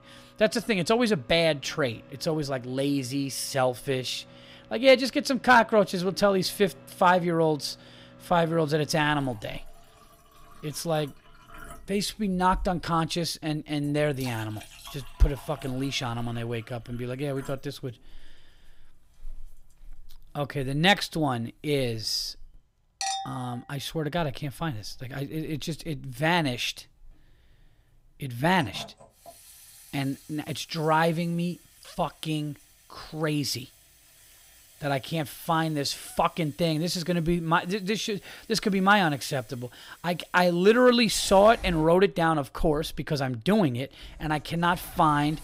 That's the thing. It's always a bad trait. It's always like lazy, selfish. Like yeah, just get some cockroaches. We'll tell these fifth, five-year-olds, five-year-olds that it's animal day. It's like they should be knocked unconscious, and and they're the animal. Just put a fucking leash on them when they wake up, and be like, yeah, we thought this would. Okay, the next one is, um, I swear to God, I can't find this. Like I, it, it just it vanished. It vanished, and it's driving me fucking crazy that I can't find this fucking thing. This is going to be my this should this could be my unacceptable. I I literally saw it and wrote it down of course because I'm doing it and I cannot find